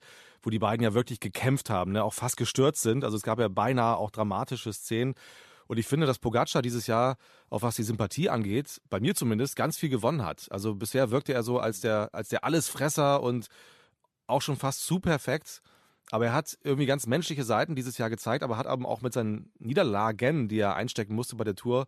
wo die beiden ja wirklich gekämpft haben, ne, auch fast gestürzt sind. Also es gab ja beinahe auch dramatische Szenen. Und ich finde, dass Pogaccia dieses Jahr, auf was die Sympathie angeht, bei mir zumindest, ganz viel gewonnen hat. Also bisher wirkte er so als der, als der Allesfresser und auch schon fast zu perfekt, aber er hat irgendwie ganz menschliche Seiten dieses Jahr gezeigt, aber hat aber auch mit seinen Niederlagen, die er einstecken musste bei der Tour,